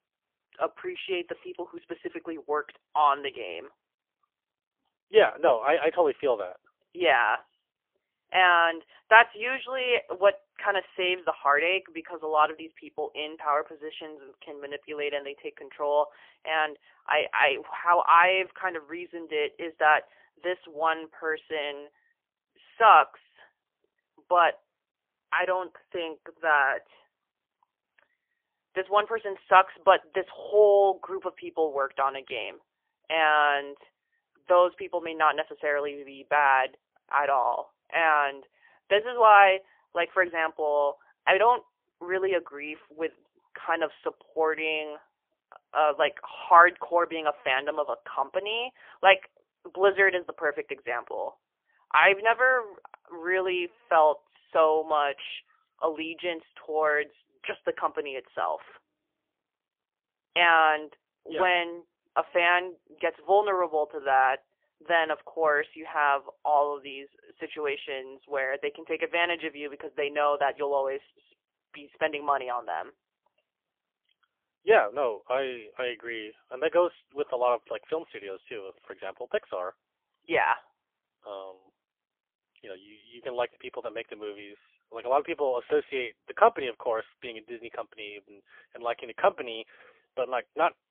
appreciate the people who specifically worked on the game. Yeah, no, I, I totally feel that. Yeah. And that's usually what kind of saves the heartache because a lot of these people in power positions can manipulate and they take control. And I I how I've kind of reasoned it is that this one person sucks, but I don't think that this one person sucks, but this whole group of people worked on a game. And those people may not necessarily be bad at all and this is why like for example i don't really agree with kind of supporting uh like hardcore being a fandom of a company like blizzard is the perfect example i've never really felt so much allegiance towards just the company itself and yeah. when a fan gets vulnerable to that, then of course you have all of these situations where they can take advantage of you because they know that you'll always be spending money on them. Yeah, no, I I agree, and that goes with a lot of like film studios too. For example, Pixar. Yeah. Um, you know, you you can like the people that make the movies. Like a lot of people associate the company, of course, being a Disney company, and, and liking the company. But like not